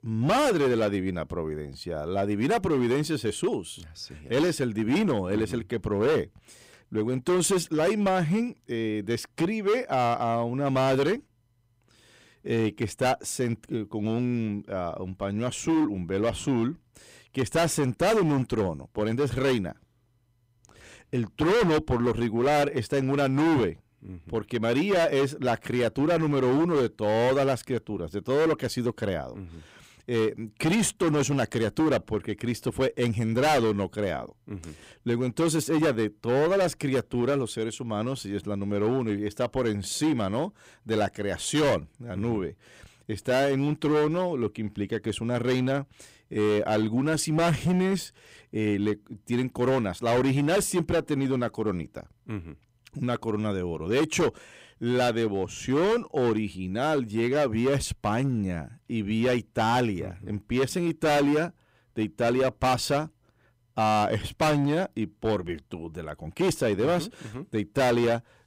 madre de la divina providencia la divina providencia es Jesús es. él es el divino uh-huh. él es el que provee luego entonces la imagen eh, describe a, a una madre eh, que está sent- con un, a, un paño azul un velo azul que está sentado en un trono por ende es reina el trono por lo regular está en una nube Uh-huh. porque maría es la criatura número uno de todas las criaturas de todo lo que ha sido creado. Uh-huh. Eh, cristo no es una criatura porque cristo fue engendrado, no creado. Uh-huh. luego entonces ella de todas las criaturas, los seres humanos, ella es la número uno y está por encima ¿no? de la creación, la uh-huh. nube. está en un trono, lo que implica que es una reina. Eh, algunas imágenes eh, le tienen coronas. la original siempre ha tenido una coronita. Uh-huh. Una corona de oro. De hecho, la devoción original llega vía España y vía Italia. Uh-huh. Empieza en Italia, de Italia pasa a España y por virtud de la conquista y demás, uh-huh. Uh-huh. de Italia,